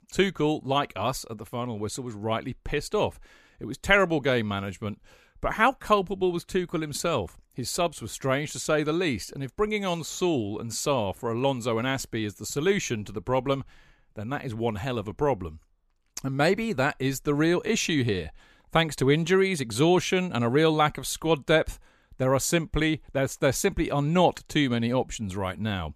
Tuchel, like us at the final whistle, was rightly pissed off. It was terrible game management but how culpable was Tuchel himself his subs were strange to say the least and if bringing on Saul and Sar for Alonso and Aspie is the solution to the problem then that is one hell of a problem and maybe that is the real issue here thanks to injuries exhaustion and a real lack of squad depth there are simply there simply are not too many options right now